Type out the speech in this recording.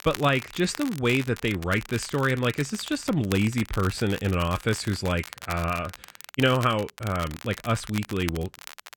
But like just the way that they write this story, I'm like, is this just some lazy person in an office who's like, uh, you know how um like us weekly will